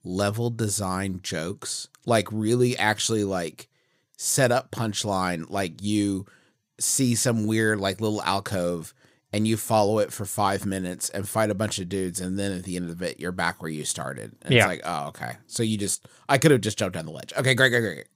level design jokes, like, really actually, like, set up punchline. Like, you see some weird, like, little alcove, and you follow it for five minutes and fight a bunch of dudes, and then at the end of it, you're back where you started. And yeah. it's like, oh, okay. So you just – I could have just jumped down the ledge. Okay, great, great,